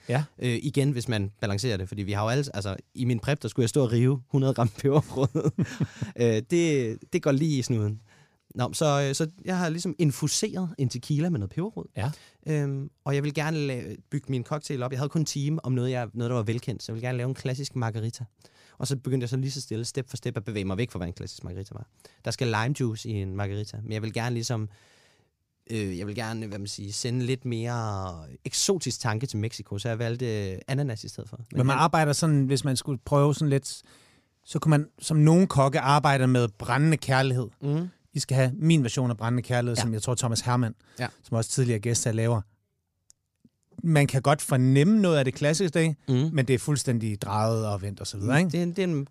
Ja. Øh, igen, hvis man balancerer det, fordi vi har jo alles, altså i min prep, der skulle jeg stå og rive 100 gram øh, det, det går lige i snuden. Nå, no, så, så jeg har ligesom infuseret en tequila med noget peberrod. Ja. Øhm, og jeg vil gerne lave, bygge min cocktail op. Jeg havde kun en time om noget, jeg, noget, der var velkendt. Så jeg ville gerne lave en klassisk margarita. Og så begyndte jeg så lige så stille, step for step, at bevæge mig væk fra, hvad en klassisk margarita var. Der skal lime juice i en margarita. Men jeg vil gerne ligesom... Øh, jeg vil gerne hvad man siger, sende lidt mere eksotisk tanke til Mexico, så jeg valgte ananas i stedet for. Men, Men man arbejder sådan, hvis man skulle prøve sådan lidt, så kunne man som nogen kokke arbejde med brændende kærlighed. Mm. I skal have min version af Brændende Kærlighed, ja. som jeg tror, Thomas Hermann, ja. som også tidligere gæst her laver. Man kan godt fornemme noget af det klassiske, mm. men det er fuldstændig drejet og vendt osv. Og så videre, mm. ikke? det, er en, det er en